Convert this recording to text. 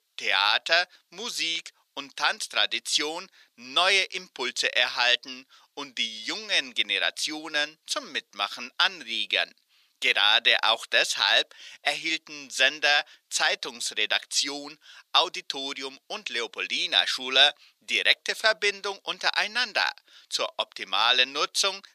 Theater, Musik und Tanztradition neue Impulse erhalten und die jungen Generationen zum Mitmachen anregen. Gerade auch deshalb erhielten Sender, Zeitungsredaktion, Auditorium und Leopoldina Schule direkte Verbindung untereinander zur optimalen Nutzung